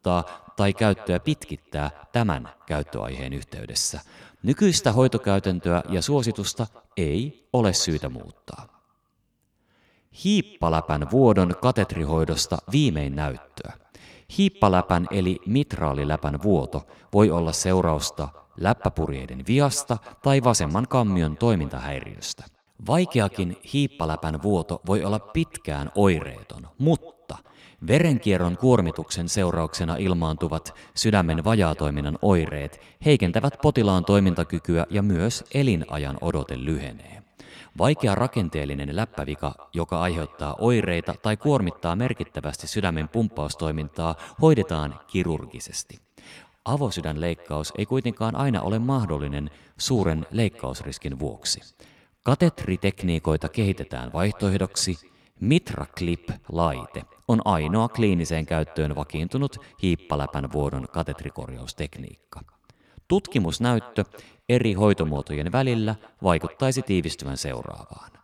tai käyttöä pitkittää tämän käyttöaiheen yhteydessä. Nykyistä hoitokäytäntöä ja suositusta ei ole syytä muuttaa. Hiippaläpän vuodon katetrihoidosta viimein näyttöä. Hiippaläpän eli mitraaliläpän vuoto voi olla seurausta läppäpurjeiden viasta tai vasemman kammion toimintahäiriöstä. Vaikeakin hiippaläpän vuoto voi olla pitkään oireeton, mutta verenkierron kuormituksen seurauksena ilmaantuvat sydämen vajaatoiminnan oireet heikentävät potilaan toimintakykyä ja myös elinajan odote lyhenee. Vaikea rakenteellinen läppävika, joka aiheuttaa oireita tai kuormittaa merkittävästi sydämen pumppaustoimintaa, hoidetaan kirurgisesti. Avosydän leikkaus ei kuitenkaan aina ole mahdollinen suuren leikkausriskin vuoksi. Katetritekniikoita kehitetään vaihtoehdoksi. MitraClip-laite on ainoa kliiniseen käyttöön vakiintunut hiippaläpän vuodon katetrikorjaustekniikka. Tutkimusnäyttö eri hoitomuotojen välillä vaikuttaisi tiivistyvän seuraavaan.